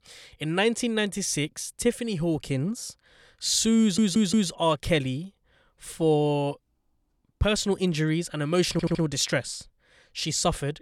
so that's 1994, yeah. In 1996, Tiffany Hawkins sues R. Kelly for personal injuries and emotional distress she suffered